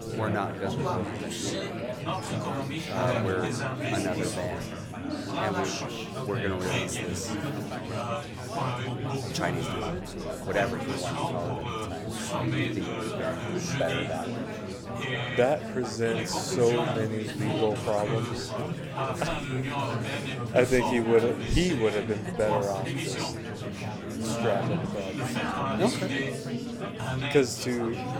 we're not Guns N' Roses anymore uh we're another band and we we're gonna release this Chinese democracy or whatever he wanted to call it at the time do you think it would have been better that way that presents so many legal problems. I think he would he would have been better off just scrapping the project. Okay. Because to